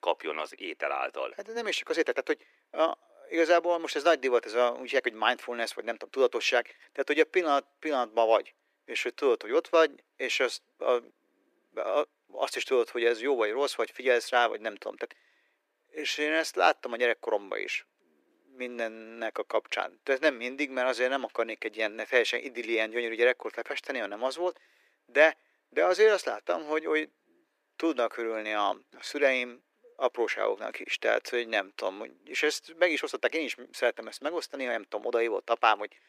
kapjon az étel által. Hát nem is csak az étel, tehát hogy a, igazából most ez nagy divat, ez a úgy hogy mindfulness, vagy nem tudom, tudatosság, tehát hogy a pillanat, pillanatban vagy, és hogy tudod, hogy ott vagy, és azt, a, a, azt is tudod, hogy ez jó vagy rossz, vagy figyelsz rá, vagy nem tudom. Tehát, és én ezt láttam a gyerekkoromban is mindennek a kapcsán. Tehát nem mindig, mert azért nem akarnék egy ilyen teljesen idilli, ilyen gyönyörű gyerekkort lefesteni, hanem nem az volt, de, de azért azt láttam, hogy, hogy tudnak örülni a, a szüleim apróságoknak is, tehát hogy nem tudom, és ezt meg is osztották, én is szeretem ezt megosztani, nem tudom, oda volt apám, hogy